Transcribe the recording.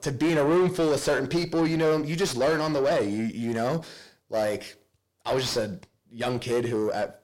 to be in a room full of certain people. You know, you just learn on the way. You, you know, like I was just a young kid who,